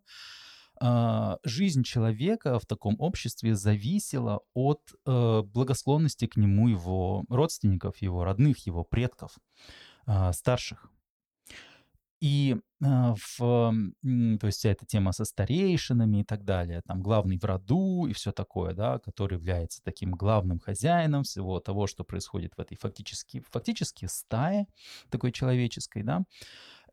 жизнь человека в таком обществе зависела от благосклонности к нему его родственников, его родных, его предков, старших. И в, то есть вся эта тема со старейшинами и так далее, там главный в роду и все такое, да, который является таким главным хозяином всего того, что происходит в этой фактически, фактически стае такой человеческой, да,